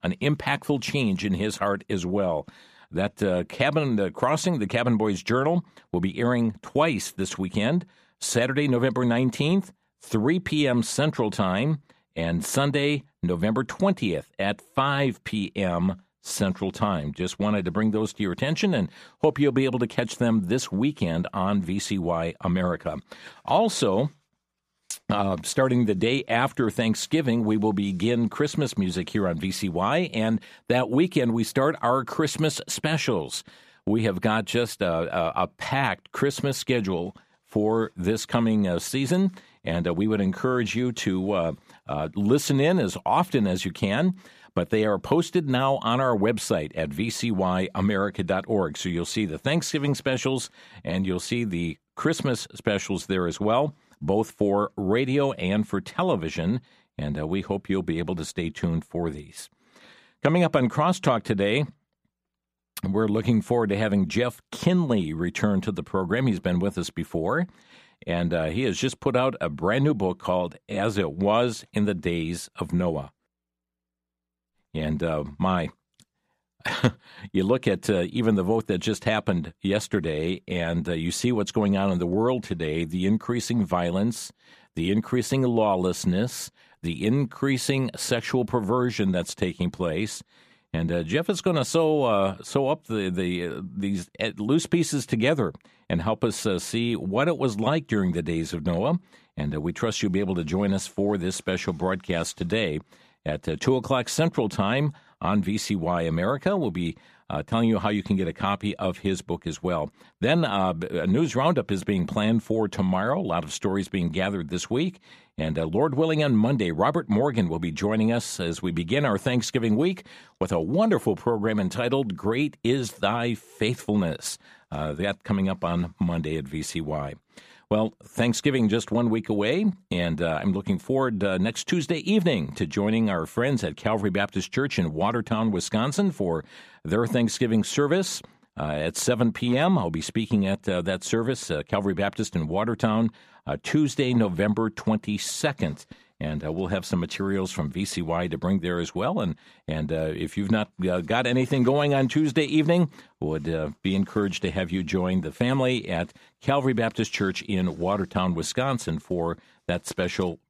an impactful change in his heart as well. That uh, Cabin uh, Crossing, the Cabin Boys Journal, will be airing twice this weekend. Saturday, November 19th, 3 p.m. Central Time, and Sunday, November 20th at 5 p.m. Central Time. Just wanted to bring those to your attention and hope you'll be able to catch them this weekend on VCY America. Also, uh, starting the day after Thanksgiving, we will begin Christmas music here on VCY. And that weekend, we start our Christmas specials. We have got just a, a, a packed Christmas schedule for this coming uh, season. And uh, we would encourage you to uh, uh, listen in as often as you can. But they are posted now on our website at VCYAmerica.org. So you'll see the Thanksgiving specials and you'll see the Christmas specials there as well. Both for radio and for television, and uh, we hope you'll be able to stay tuned for these. Coming up on Crosstalk today, we're looking forward to having Jeff Kinley return to the program. He's been with us before, and uh, he has just put out a brand new book called As It Was in the Days of Noah. And uh, my you look at uh, even the vote that just happened yesterday, and uh, you see what's going on in the world today the increasing violence, the increasing lawlessness, the increasing sexual perversion that's taking place. And uh, Jeff is going to sew, uh, sew up the, the, uh, these loose pieces together and help us uh, see what it was like during the days of Noah. And uh, we trust you'll be able to join us for this special broadcast today at 2 uh, o'clock Central Time. On VCY America, will be uh, telling you how you can get a copy of his book as well. Then uh, a news roundup is being planned for tomorrow. A lot of stories being gathered this week, and uh, Lord willing, on Monday, Robert Morgan will be joining us as we begin our Thanksgiving week with a wonderful program entitled "Great Is Thy Faithfulness." Uh, that coming up on Monday at VCY well thanksgiving just one week away and uh, i'm looking forward uh, next tuesday evening to joining our friends at calvary baptist church in watertown wisconsin for their thanksgiving service uh, at 7 p.m i'll be speaking at uh, that service uh, calvary baptist in watertown uh, tuesday november 22nd and uh, we'll have some materials from vcy to bring there as well and and uh, if you've not got anything going on Tuesday evening would uh, be encouraged to have you join the family at Calvary Baptist Church in Watertown Wisconsin for that special